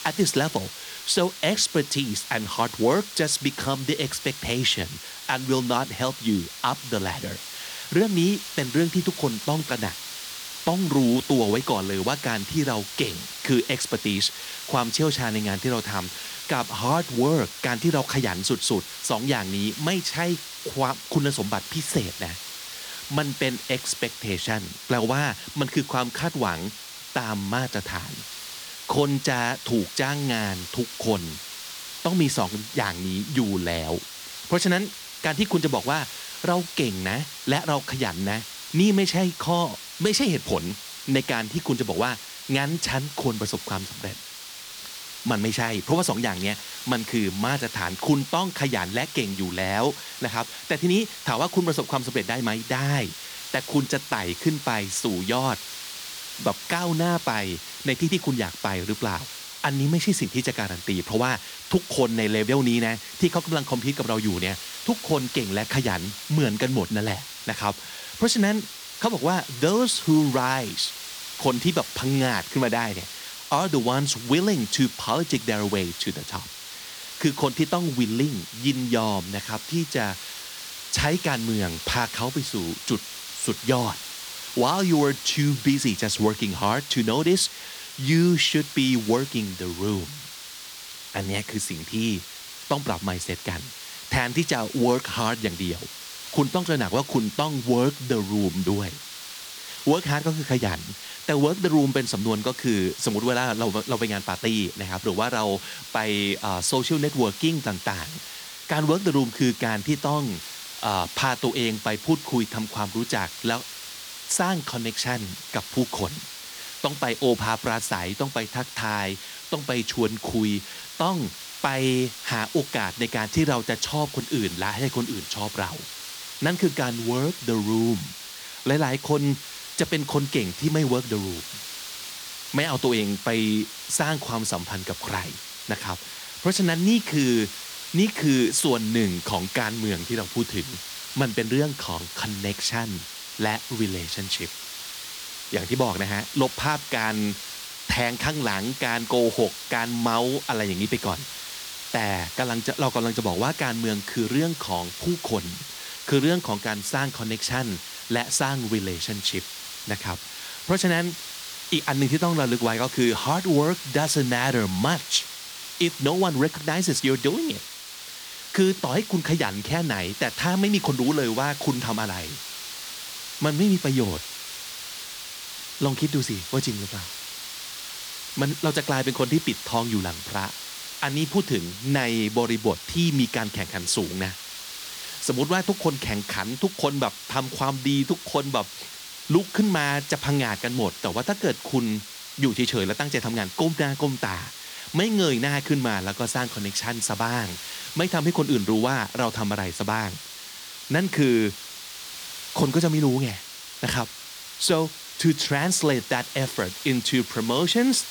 at this level so expertise and hard work just become the expectation and will not help you up the ladder เรื่องนี้เป็นเรื่องที่ทุกคนต้องตระหนักต้องรู้ตัวไว้ก่อนเลยว่าการที่เราเก่งคือ expertise ความเชี่ยวชาญในงานที่เราทำกับ hard work การที่เราขยันสุดๆส,สองอย่างนี้ไม่ใช่ความคุณสมบัติพิเศษนะมันเป็น expectation แปลว่ามันคือความคาดหวังตามมาตรฐานคนจะถูกจ้างงานทุกคนต้องมีสองอย่างนี้อยู่แล้วเพราะฉะนั้นการที่คุณจะบอกว่าเราเก่งนะและเราขยันนะนี่ไม่ใช่ข้อไม่ใช่เหตุผลในการที่คุณจะบอกว่างั้นฉันควรประสบความสำเร็จมันไม่ใช่เพราะว่าสองอย่างนี้มันคือมาตรฐานคุณต้องขยันและเก่งอยู่แล้วนะครับแต่ทีนี้ถามว่าคุณประสบความสำเร็จได้ไหมได้แต่คุณจะไต่ขึ้นไปสู่ยอดแบบก้าวหน้าไปในที่ที่คุณอยากไปหรือเปล่าอันนี้ไม่ใช่สิ่งที่จะการันตีเพราะว่าทุกคนในเลเวลนี้นะที่เขากําลังคอมพิวตกับเราอยู่เนี่ยทุกคนเก่งและขยันเหมือนกันหมดนั่นแหละนะครับเพราะฉะนั้นเขาบอกว่า those who rise คนที่แบบพังงาดขึ้นมาได้เนี่ย are the ones willing to politic their way to the top คือคนที่ต้อง willing ยินยอมนะครับที่จะใช้การเมืองพาเขาไปสู่จุดสุดยอด while you are too busy just working hard to notice you should be working the room อันนี้คือสิ่งที่ต้องปรับ mindset กันแทนที่จะ work hard อย่างเดียวคุณต้องจะหนักว่าคุณต้อง work the room ด้วย work hard ก็คือขยันแต่ work the room เป็นสำนวนก็คือสมมติเวลาเราเราไปงานปาร์ตี้นะครับหรือว่าเราไป uh, social networking ต่างๆการ work the room คือการที่ต้อง uh, พาตัวเองไปพูดคุยทำความรู้จักแล้วสร้างคอนเน t ชันกับผู้คนต้องไปโอภาปราศัยต้องไปทักทายต้องไปชวนคุยต้องไปหาโอกาสในการที่เราจะชอบคนอื่นและให้คนอื่นชอบเรานั่นคือการ work the room หลายๆคนจะเป็นคนเก่งที่ไม่ work the room ไม่เอาตัวเองไปสร้างความสัมพันธ์กับใครนะครับเพราะฉะนั้นนี่คือนี่คือส่วนหนึ่งของการเมืองที่เราพูดถึงมันเป็นเรื่องของ Connection และ relationship อย่างที่บอกนะฮะลบภาพการแทงข้างหลังการโกหกการเมาอะไรอย่างนี้ไปก่อนแต่กำลังจะเรากำลังจะบอกว่าการเมืองคือเรื่องของผู้คนคือเรื่องของการสร้าง Connection และสร้าง relationship นะครับเพราะฉะนั้นอีกอันหนึ่งที่ต้องระลึไกไว้ก็คือ hard work doesn't matter much if no one recognizes your e doing it คือต่อให้คุณขยันแค่ไหนแต่ถ้าไม่มีคนรู้เลยว่าคุณทำอะไรมันไม่มีประโยชน์ลองคิดดูสิว่าจริงหรือเปล่ามันเราจะกลายเป็นคนที่ปิดทองอยู่หลังพระอันนี้พูดถึงในบริบทที่มีการแข่งขันสูงนะสมมติว่าทุกคนแข่งขันทุกคนแบบทำความดีทุกคนแบบลุกขึ้นมาจะพังงาดกันหมดแต่ว่าถ้าเกิดคุณอยู่เฉยๆแล้วตั้งใจทำงานก้มหน้าก้มตาไม่เงยหน้าขึ้นมาแล้วก็สร้างคอนเนคชั่นซะบ้างไม่ทำให้คนอื่นรู้ว่าเราทำอะไรซะบ้างนั่นคือคนก็จะมีรู้ไงนะครับ so to translate that effort into promotions